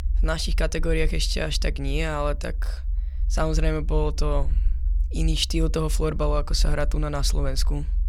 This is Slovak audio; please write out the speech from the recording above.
v našich kategóriách ešte až tak nie, ale tak samozrejme bolo to iný štýl toho florbalu, ako sa hrá tu na Slovensku.